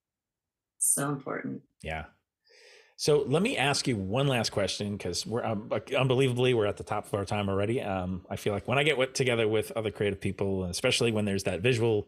so important yeah so let me ask you one last question because we're um, unbelievably we're at the top of our time already um, i feel like when i get together with other creative people especially when there's that visual